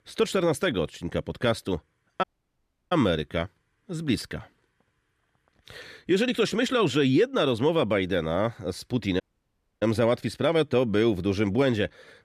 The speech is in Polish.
114 odcinka podcastu Ameryka z Bliska. Jeżeli ktoś myślał, że jedna rozmowa Bidena z Putinem załatwi sprawę, to był w dużym błędzie.